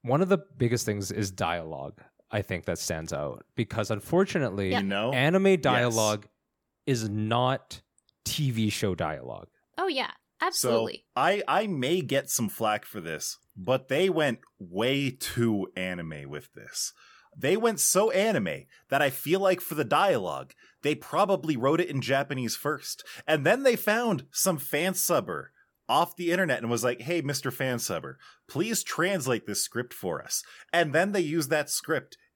one of the biggest things is dialogue i think that stands out because unfortunately you know? anime dialogue yes. is not tv show dialogue Oh yeah, absolutely. So I, I may get some flack for this, but they went way too anime with this. They went so anime that I feel like for the dialogue, they probably wrote it in Japanese first. And then they found some fan subber off the internet and was like, hey Mr. FanSubber, please translate this script for us. And then they used that script